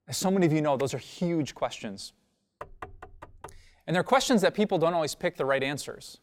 As so many of you know, those are huge questions. And they're questions that people don't always pick the right answers.